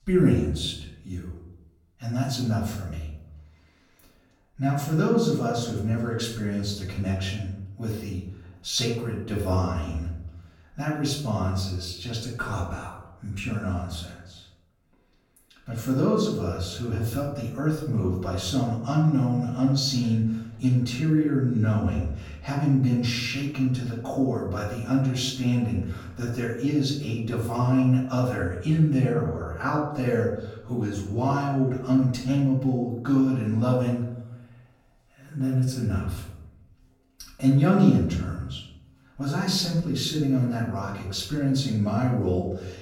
you. And that's enough for me. Now, for those of us who have never experienced a connection with the sacred divine, that response is just a cop out and pure nonsense. But for those of us who have felt the earth move by some unknown, unseen, interior knowing, having been shaken to the core by the understanding that there is a divine other in there or out there who is wild, untamable, good, and loving, then it's enough. In Jungian terms, was I simply sitting on that rock experiencing my role